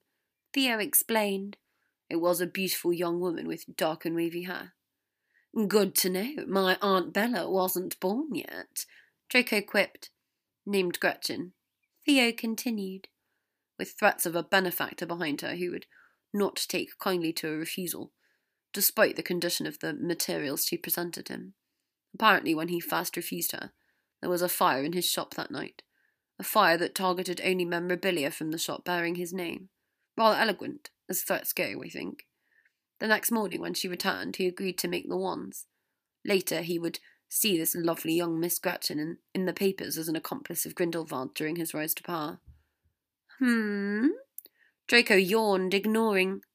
Theo explained. It was a beautiful young woman with dark and wavy hair. Good to know. My Aunt Bella wasn't born yet. Draco quipped. Named Gretchen. Theo continued, with threats of a benefactor behind her who would not take kindly to a refusal, despite the condition of the materials she presented him. Apparently, when he first refused her, there was a fire in his shop that night. A fire that targeted only memorabilia from the shop bearing his name. Rather eloquent, as threats go, I think. The next morning, when she returned, he agreed to make the wands. Later, he would see this lovely young Miss Gretchen in, in the papers as an accomplice of Grindelwald during his rise to power. Hmm? Draco yawned, ignoring